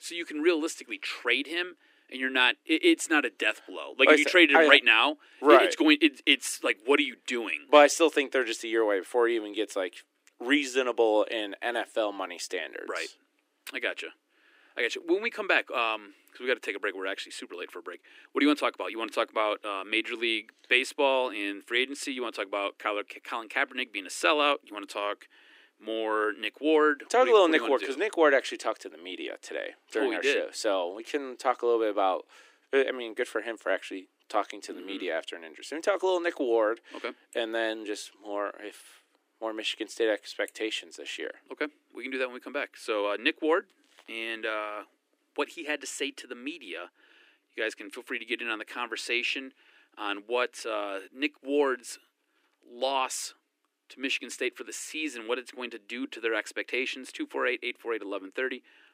So you can realistically trade him. And you're not it, – it's not a death blow. Like, like if you said, traded it I, right now, right. it's going. It, it's like, what are you doing? But I still think they're just a year away before it even gets, like, reasonable in NFL money standards. Right. I got gotcha. you. I got gotcha. you. When we come back um, – because we've got to take a break. We're actually super late for a break. What do you want to talk about? You want to talk about uh, Major League Baseball and free agency? You want to talk about Kyler Ka- Colin Kaepernick being a sellout? You want to talk – More Nick Ward. Talk a little Nick Ward because Nick Ward actually talked to the media today during our show, so we can talk a little bit about. I mean, good for him for actually talking to the Mm -hmm. media after an injury. So we talk a little Nick Ward, okay, and then just more if more Michigan State expectations this year. Okay, we can do that when we come back. So uh, Nick Ward and uh, what he had to say to the media. You guys can feel free to get in on the conversation on what uh, Nick Ward's loss. To Michigan State for the season, what it's going to do to their expectations. 248 848